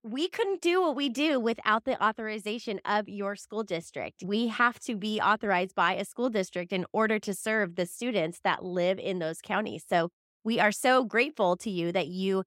We couldn't do what we do without the authorization of your school district. We have to be authorized by a school district in order to serve the students that live in those counties. So we are so grateful to you that you